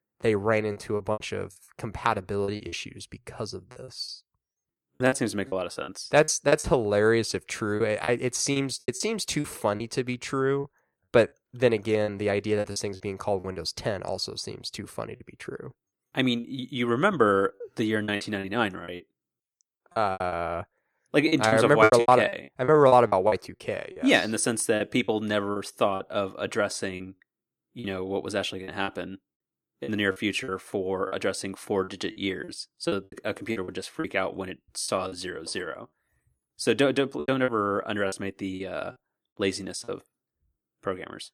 they ran into a bunch of compatibility issues because of this. That seems to make a lot of sense. That's that's hilarious if true. It, I, it, seems, it seems too funny to be true. But then again, the idea that this thing's being called Windows 10 also seems too funny to be true. I mean, you remember the year nineteen ninety nine, right? Uh, like in terms of Y two K, I remember a lot about Y two K. Yeah, yeah, in the sense that people never thought of addressing, you know, what was actually going to happen in the near future for addressing four digit years, so that a computer would just freak out when it saw zero zero. So don't don't don't ever underestimate the uh, laziness of programmers.